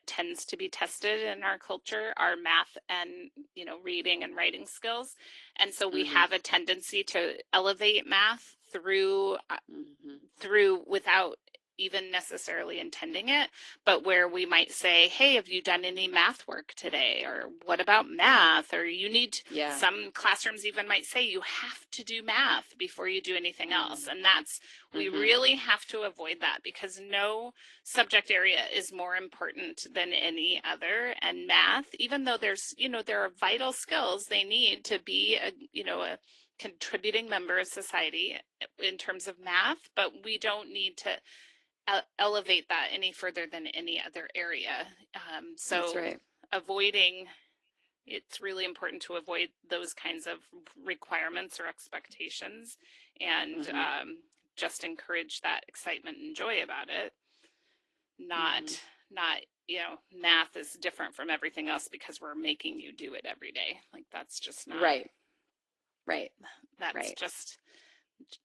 tends to be tested in our culture are math and you know reading and writing skills and so we mm-hmm. have a tendency to elevate math through mm-hmm. uh, through without even necessarily intending it, but where we might say, Hey, have you done any math work today? Or what about math? Or you need yeah. some classrooms, even might say, You have to do math before you do anything else. Mm-hmm. And that's, we mm-hmm. really have to avoid that because no subject area is more important than any other. And math, even though there's, you know, there are vital skills they need to be a, you know, a contributing member of society in terms of math, but we don't need to, elevate that any further than any other area um, so that's right. avoiding it's really important to avoid those kinds of requirements or expectations and mm-hmm. um, just encourage that excitement and joy about it not mm-hmm. not you know math is different from everything else because we're making you do it every day like that's just not right right that's right. just